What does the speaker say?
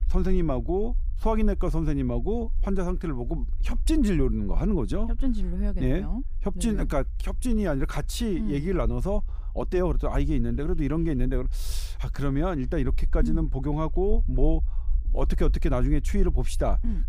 선생님하고 소아기 내과 선생님하고 환자 상태를 보고 협진 진료를 하는 거죠. 협진 진료 해야겠네요. 네, 협진, 네. 그러니까 협진이 아니라 같이 음. 얘기를 나눠서 어때요? 그래도 아이 게 있는데, 그래도 이런 게 있는데, 그럼, 아, 그러면 일단 이렇게까지는 음. 복용하고 뭐 어떻게 어떻게 나중에 추이를 봅시다.